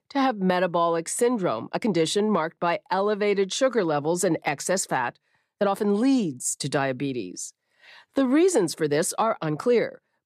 to have metabolic syndrome, a condition marked by elevated sugar levels and excess fat that often leads to diabetes. The reasons for this are unclear,